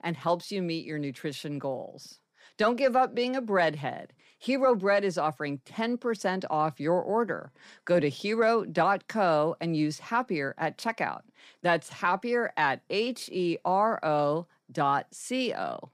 and helps you meet your nutrition goals. Don't give up being a breadhead. Hero Bread is offering 10% off your order. Go to hero.co and use happier at checkout. That's happier at H E R O dot C O.